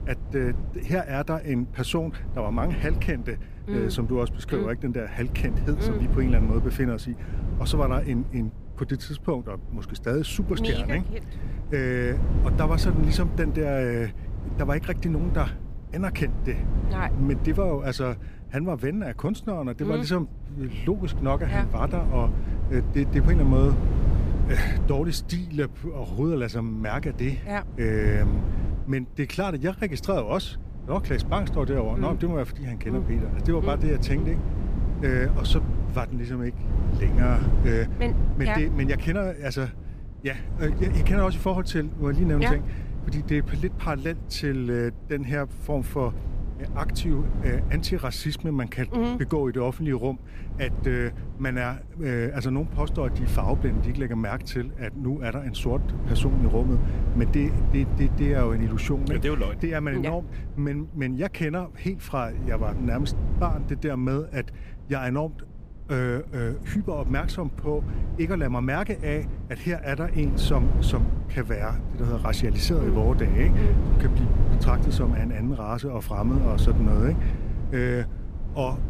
at uh, her er der en person, der var mange halvkendte, mm. øh, som du også beskriver mm. ikke den der halvkendthed, mm. som vi på en eller anden måde befinder os i. Og så var der en, en på det tidspunkt, og måske stadig superstjerne, uh, og der var sådan ligesom den der, uh, der var ikke rigtig nogen, der anerkendte det. Nej. Men det var jo, altså, han var ven af kunstneren, og det mm. var ligesom logisk nok, at ja. han var der, og uh, det, det er på en eller anden måde uh, dårlig stil og at lade sig mærke af det ja. uh, men det er klart, at jeg registrerede også. Nå, og Klaas Bang står derovre. Mm. Nå, det må være, fordi han kender mm. Peter. Altså, det var mm. bare det, jeg tænkte, mm. ikke? Øh, og så var den ligesom ikke længere. Øh, men, men, ja. det, men jeg kender, altså... Ja, øh, jeg, jeg kender også i forhold til... Må jeg lige nævne en ja. ting? Fordi det er lidt parallelt til øh, den her form for aktiv uh, antirasisme, man kan mm-hmm. begå i det offentlige rum, at uh, man er, uh, altså nogen påstår, at de er de ikke lægger mærke til, at nu er der en sort person i rummet, men det, det, det, det er jo en illusion. Ikke? Ja, det er jo løgn. Det er man enormt. Ja. Men, men jeg kender helt fra, at jeg var nærmest barn, det der med, at jeg er enormt Øh, hyper opmærksom på ikke at lade mig mærke af, at her er der en, som, som kan være det, der hedder racialiseret mm. i vores dage, ikke? Mm. som kan blive betragtet som af en anden race og fremmed og sådan noget. Ikke? Øh, og,